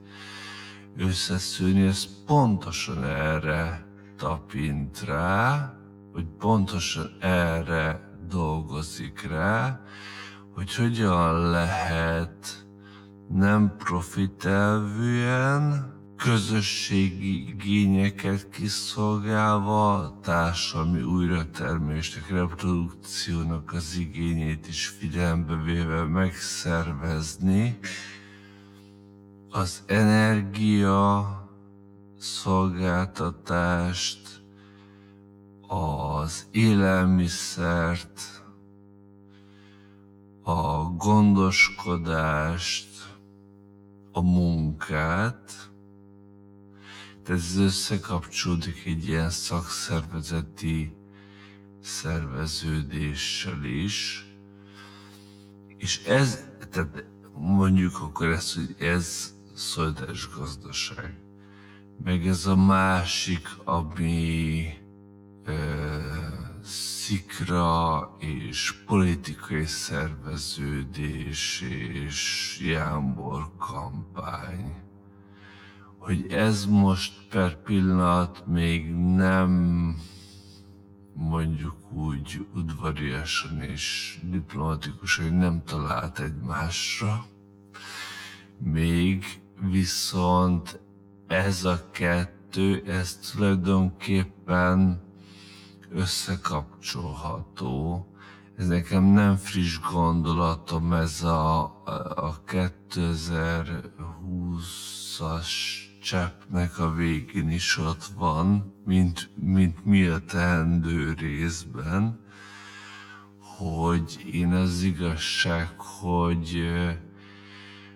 összeszűni, ez pontosan erre tapint rá, hogy pontosan erre dolgozik rá, hogy hogyan lehet nem profitelvűen közösségi igényeket kiszolgálva, társadalmi újratermésnek, reprodukciónak az igényét is fidembe megszervezni, az energia szolgáltatást, az élelmiszert, a gondoskodást, a munkát, tehát ez összekapcsolódik egy ilyen szakszervezeti szerveződéssel is, és ez, tehát mondjuk akkor ez, hogy ez gazdaság, Meg ez a másik, ami uh, szikra és politikai szerveződés és Jámbor kampány. Hogy ez most per pillanat még nem mondjuk úgy udvariasan és diplomatikusan nem egy egymásra, még viszont ez a kettő, ez tulajdonképpen Összekapcsolható. Ez nekem nem friss gondolatom, ez a, a 2020-as cseppnek a végén is ott van, mint, mint mi a teendő részben, hogy én az igazság, hogy,